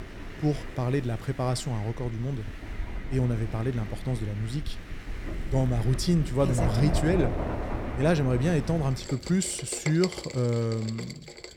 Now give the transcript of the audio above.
pour parler de la préparation à un record du monde. Et on avait parlé de l'importance de la musique dans ma routine, tu vois, dans mon rituel. Mais là, j'aimerais bien étendre un petit peu plus sur euh,